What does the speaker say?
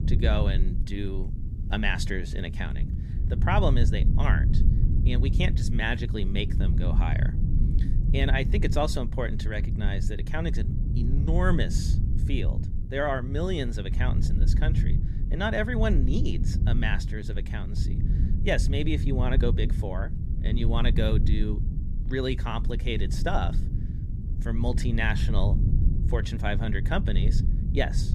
to go and do a master's in accounting. The problem is they aren't, and we can't just magically make them go higher. And I think it's also important to recognize that accounting is an enormous field. There are millions of accountants in this country, and not everyone needs a master's of accountancy. Yes, maybe if you want to go big four and you want to go do really complicated stuff. For multinational Fortune 500 companies, yes,